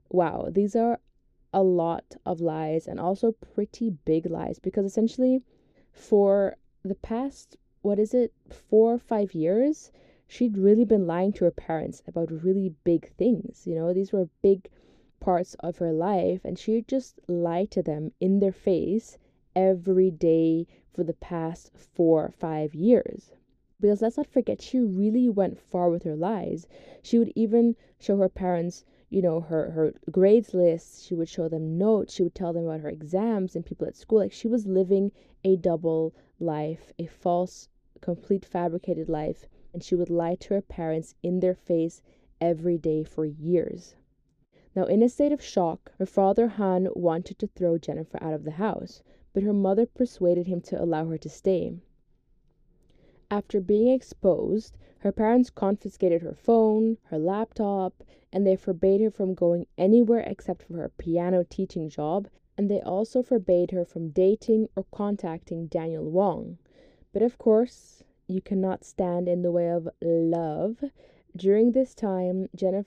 wow, these are a lot of lies and also pretty big lies. Because essentially, for the past what is it, four or five years? She'd really been lying to her parents about really big things. You know, these were big parts of her life, and she just lied to them in their face every day for the past four or five years. Because let's not forget, she really went far with her lies. She would even show her parents, you know, her, her grades lists, she would show them notes, she would tell them about her exams and people at school. Like she was living a double life, a false. Complete fabricated life, and she would lie to her parents in their face every day for years. Now, in a state of shock, her father Han wanted to throw Jennifer out of the house, but her mother persuaded him to allow her to stay. After being exposed, her parents confiscated her phone, her laptop, and they forbade her from going anywhere except for her piano teaching job, and they also forbade her from dating or contacting Daniel Wong but of course you cannot stand in the way of love during this time